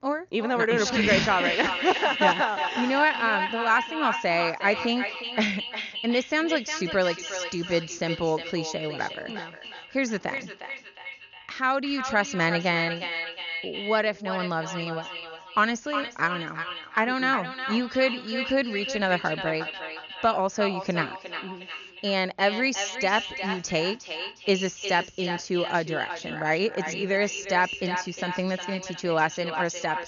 or, even though no, we're doing I'm a pretty kidding. great job right now. you know what? Um, the last thing I'll say, I think and this sounds like super like stupid simple cliche, whatever. no Here's the thing. How do you trust men again? What if no one loves me what? Honestly, I don't know. I don't mm-hmm. know. you could you could reach another heartbreak, but also you cannot. Mm-hmm. And every step you take, is a step into a direction, right? It's mm-hmm. either a step into something that's gonna teach you a lesson or a step